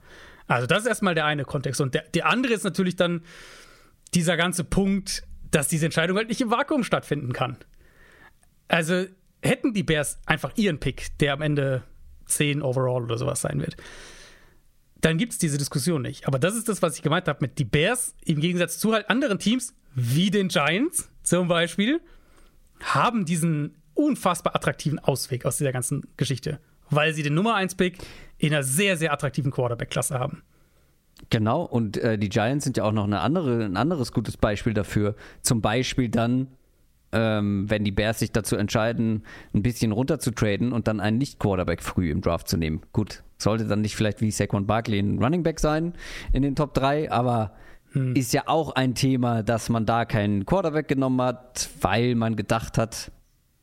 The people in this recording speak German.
Also, das ist erstmal der eine Kontext. Und der, der andere ist natürlich dann dieser ganze Punkt, dass diese Entscheidung halt nicht im Vakuum stattfinden kann. Also hätten die Bears einfach ihren Pick, der am Ende 10 Overall oder sowas sein wird, dann gibt es diese Diskussion nicht. Aber das ist das, was ich gemeint habe mit die Bears im Gegensatz zu halt anderen Teams, wie den Giants zum Beispiel, haben diesen unfassbar attraktiven Ausweg aus dieser ganzen Geschichte, weil sie den Nummer 1 Pick in einer sehr, sehr attraktiven Quarterback-Klasse haben. Genau, und äh, die Giants sind ja auch noch eine andere, ein anderes gutes Beispiel dafür. Zum Beispiel dann. Ähm, wenn die Bears sich dazu entscheiden, ein bisschen runterzutraden und dann einen Nicht-Quarterback früh im Draft zu nehmen. Gut, sollte dann nicht vielleicht wie Saquon Barkley ein Runningback sein in den Top 3, aber hm. ist ja auch ein Thema, dass man da keinen Quarterback genommen hat, weil man gedacht hat,